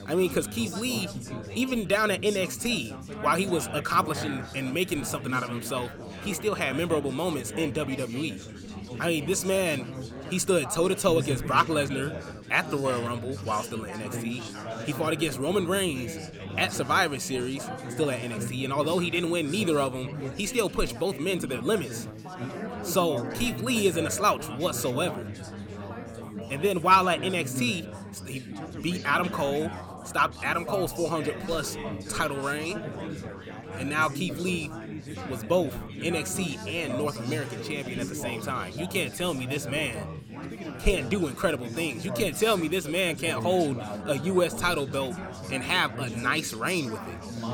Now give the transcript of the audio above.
I mean, because Keith Lee, even down at NXT, while he was accomplishing and making something out of himself, he still had memorable moments in WWE. I mean, this man he stood toe to toe against Brock Lesnar at the Royal Rumble while still in NXT. He fought against Roman Reigns at Survivor Series, still at NXT, and although he didn't win neither of them, he still pushed both men to their limits. So, Keith Lee isn't a slouch whatsoever. And then while at NXT, he beat Adam Cole, stopped Adam Cole's 400 plus title reign. And now Keith Lee was both NXT and North American champion at the same time. You can't tell me this man can't do incredible things. You can't tell me this man can't hold a US title belt and have a nice reign with it.